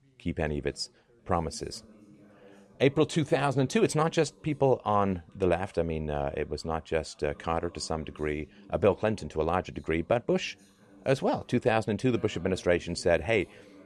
keep any of its promises. April two thousand and two. It's not just people on the left. I mean, uh, it was not just uh, Carter to some degree, uh, Bill Clinton to a larger degree, but Bush as well. Two thousand and two, the Bush administration said, "Hey,